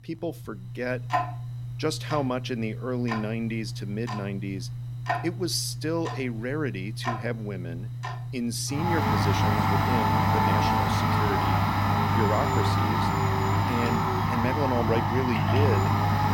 people forget just how much in the early '90s to mid '90s it was still a rarity to have women in senior positions within the national security bureaucracies, and and Madeleine Albright really did